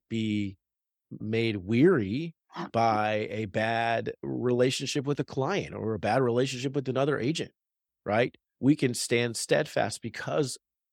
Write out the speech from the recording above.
be made weary by a bad relationship with a client or a bad relationship with another agent. Right? We can stand steadfast because